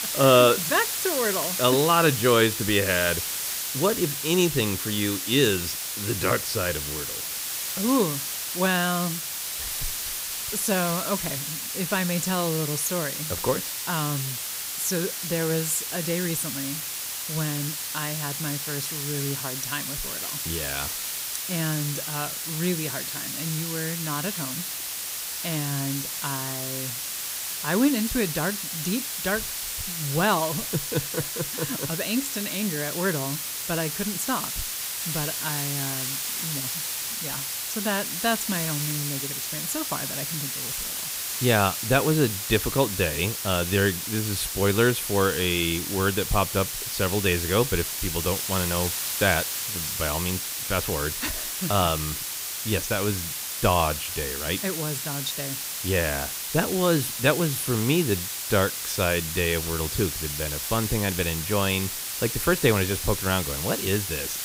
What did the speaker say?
uh Back to Wordle. A lot of joys to be had, what if anything for you is the dark side of Wordle? Ooh. Well, so okay, if I may tell a little story. Of course. Um so there was a day recently when I had my first really hard time with Wordle. Yeah. And a uh, really hard time. and you were not at home. And I I went into a dark deep, dark well of angst and anger at wordle, but I couldn't stop. but I uh, you know, yeah, so that that's my only negative experience so far that I can think of with wordle. Yeah, that was a difficult day. Uh, there this is spoilers for a word that popped up several days ago, but if people don't want to know, that the, by all means, fast forward. Um, yes, that was Dodge Day, right? It was Dodge Day. Yeah, that was that was for me the dark side day of Wordle two because it'd been a fun thing I'd been enjoying. Like the first day when I was just poked around, going, "What is this?"